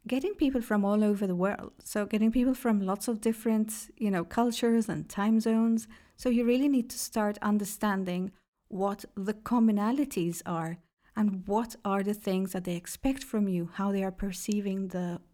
getting people from all over the world. So getting people from lots of different, you know, cultures and time zones. So you really need to start understanding what the commonalities are and what are the things that they expect from you, how they are perceiving the,